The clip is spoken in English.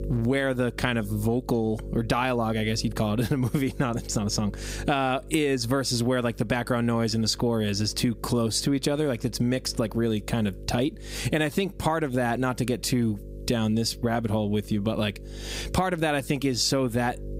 where the kind of vocal or dialogue i guess you'd call it in a movie not it's not a song uh, is versus where like the background noise and the score is is too close to each other like it's mixed like really kind of tight and i think part of that not to get too down this rabbit hole with you but like part of that i think is so that